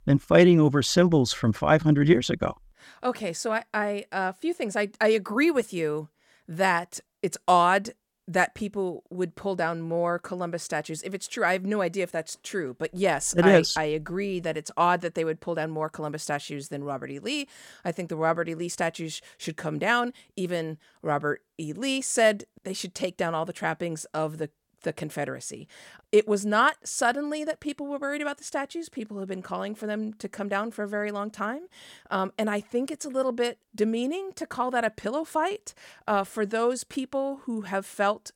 than fighting over symbols from 500 years ago. Okay, so a I, I, uh, few things. I, I agree with you that it's odd. That people would pull down more Columbus statues. If it's true, I have no idea if that's true, but yes, I, I agree that it's odd that they would pull down more Columbus statues than Robert E. Lee. I think the Robert E. Lee statues should come down. Even Robert E. Lee said they should take down all the trappings of the the confederacy it was not suddenly that people were worried about the statues people have been calling for them to come down for a very long time um, and i think it's a little bit demeaning to call that a pillow fight uh, for those people who have felt